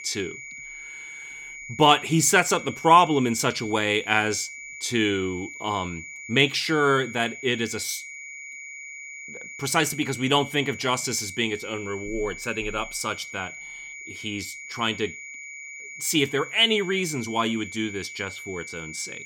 too. But he sets up the problem in such a way as to, um, Make sure that it is a. Precisely because we don't think of justice as being its own reward, setting it up such that he's trying to see if there are any reasons why you would do this just for its own